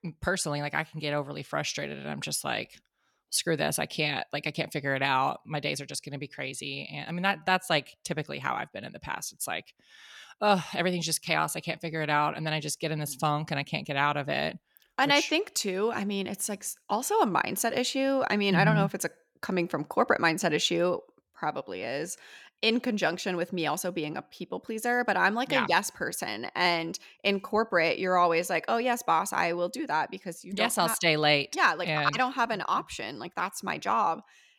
personally, like, I can get overly frustrated and I'm just like, screw this, I can't like I can't figure it out. My days are just gonna be crazy. And I mean that that's like typically how I've been in the past. It's like, oh, everything's just chaos. I can't figure it out. And then I just get in this mm-hmm. funk and I can't get out of it. And which- I think too, I mean, it's like also a mindset issue. I mean, mm-hmm. I don't know if it's a coming from corporate mindset issue probably is in conjunction with me also being a people pleaser but i'm like yeah. a yes person and in corporate you're always like oh yes boss i will do that because you don't yes ha- i'll stay late yeah like and- i don't have an option like that's my job